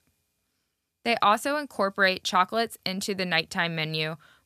They also incorporate chocolates into the nighttime menu,